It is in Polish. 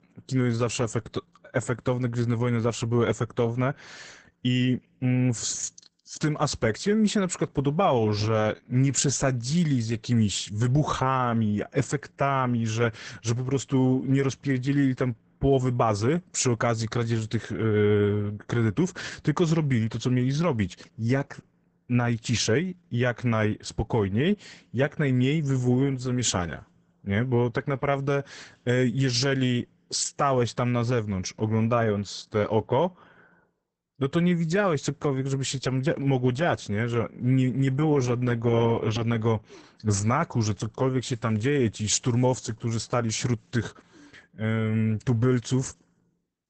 kino jest zawsze efektowne, Gwiezdne Wojny zawsze były efektowne i mm, w w tym aspekcie mi się na przykład podobało, że nie przesadzili z jakimiś wybuchami, efektami, że, że po prostu nie rozpierdzielili tam połowy bazy przy okazji kradzieży tych yy, kredytów, tylko zrobili to, co mieli zrobić. Jak najciszej, jak najspokojniej, jak najmniej wywołując zamieszania. Nie? Bo tak naprawdę, yy, jeżeli stałeś tam na zewnątrz oglądając te oko no to nie widziałeś cokolwiek, żeby się tam dzia- mogło dziać, nie? że nie, nie było żadnego, żadnego znaku, że cokolwiek się tam dzieje, ci szturmowcy, którzy stali wśród tych um, tubylców,